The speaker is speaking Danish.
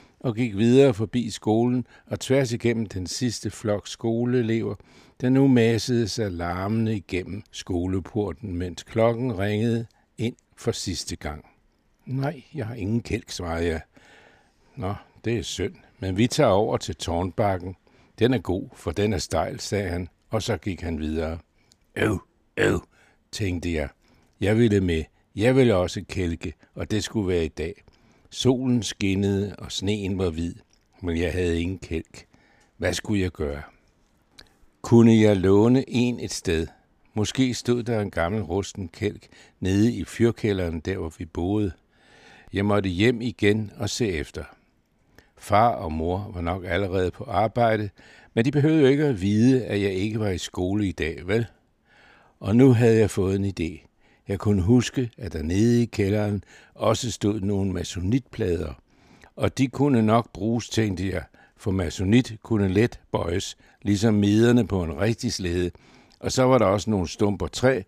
og gik videre forbi skolen og tværs igennem den sidste flok skoleelever, der nu massede sig larmende igennem skoleporten, mens klokken ringede ind for sidste gang. Nej, jeg har ingen kælk, svarede jeg. Nå, det er synd, men vi tager over til tårnbakken, den er god, for den er stejl, sagde han, og så gik han videre. Øv, øv, tænkte jeg. Jeg ville med. Jeg ville også kælke, og det skulle være i dag. Solen skinnede, og sneen var hvid, men jeg havde ingen kælk. Hvad skulle jeg gøre? Kunne jeg låne en et sted? Måske stod der en gammel rusten kælk nede i fyrkælderen, der hvor vi boede. Jeg måtte hjem igen og se efter. Far og mor var nok allerede på arbejde, men de behøvede jo ikke at vide, at jeg ikke var i skole i dag, vel? Og nu havde jeg fået en idé. Jeg kunne huske, at der nede i kælderen også stod nogle masonitplader, og de kunne nok bruges, tænkte jeg, for masonit kunne let bøjes, ligesom midderne på en rigtig slæde, og så var der også nogle stumper træ,